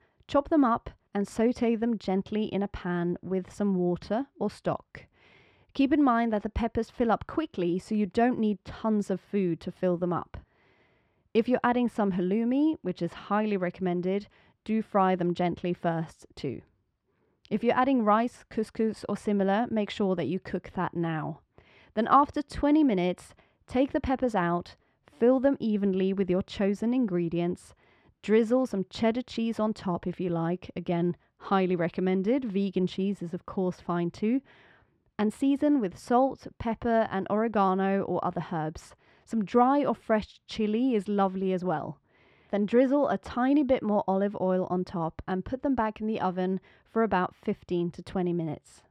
chop them up and saute them gently in a pan with some water or stock keep in mind that the peppers fill up quickly so you don't need tons of food to fill them up if you're adding some halloumi which is highly recommended do fry them gently first too if you're adding rice couscous or similar make sure that you cook that now then after 20 minutes take the peppers out fill them evenly with your chosen ingredients Drizzle some cheddar cheese on top if you like. Again, highly recommended. Vegan cheese is, of course, fine too. And season with salt, pepper, and oregano or other herbs. Some dry or fresh chilli is lovely as well. Then drizzle a tiny bit more olive oil on top and put them back in the oven for about 15 to 20 minutes.